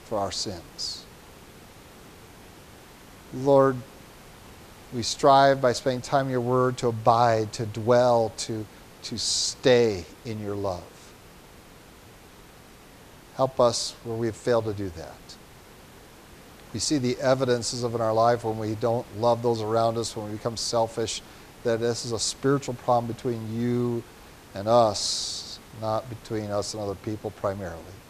for our sins, Lord. We strive by spending time in your word to abide, to dwell, to, to stay in your love. Help us where we have failed to do that. We see the evidences of in our life when we don't love those around us, when we become selfish, that this is a spiritual problem between you and us. Not between us and other people primarily.